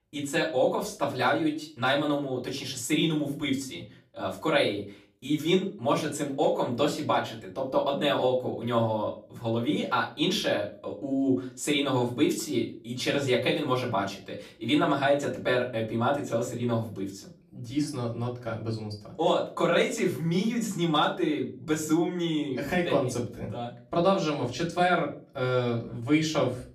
І це око вставляють найманому, точніше, серійному вбивці в Кореї. І він може цим оком досі бачити. Тобто, одне око у нього в голові, а інше у серійного вбивці, і через яке він може бачити. І він намагається тепер піймати цього серійного вбивцю. Дійсно, нотка безумства. От корейці вміють знімати безумні хай hey, концепти. Так продовжимо в четвер е, вийшов